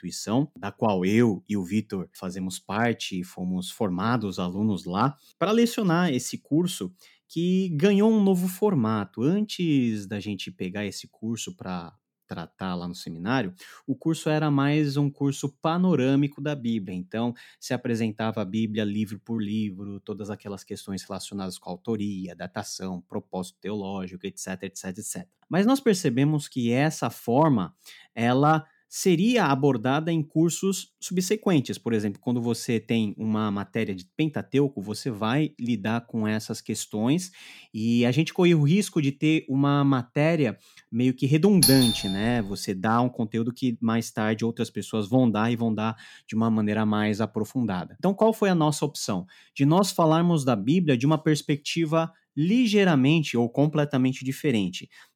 da qual eu e o Vitor fazemos parte e fomos formados alunos lá para lecionar esse curso que ganhou um novo formato antes da gente pegar esse curso para tratar lá no seminário o curso era mais um curso panorâmico da Bíblia então se apresentava a Bíblia livro por livro todas aquelas questões relacionadas com a autoria datação propósito teológico etc etc etc mas nós percebemos que essa forma ela seria abordada em cursos subsequentes, por exemplo, quando você tem uma matéria de pentateuco, você vai lidar com essas questões. E a gente corre o risco de ter uma matéria meio que redundante, né? Você dá um conteúdo que mais tarde outras pessoas vão dar e vão dar de uma maneira mais aprofundada. Então, qual foi a nossa opção? De nós falarmos da Bíblia de uma perspectiva ligeiramente ou completamente diferente